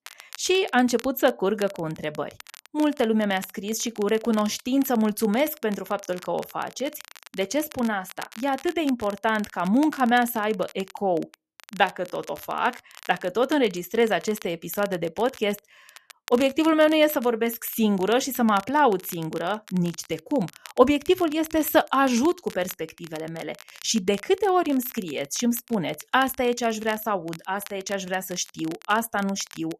Și a început să curgă cu întrebări. Multă lume mi-a scris și cu recunoștință mulțumesc pentru faptul că o faceți. De ce spun asta? E atât de important ca munca mea să aibă eco. Dacă tot o fac, dacă tot înregistrez aceste episoade de podcast, Obiectivul meu nu e să vorbesc singură și să mă aplaud singură, nici de cum. Obiectivul este să ajut cu perspectivele mele. Și de câte ori îmi scrieți și îmi spuneți: "Asta e ce aș vrea să aud, asta e ce aș vrea să știu, asta nu știu,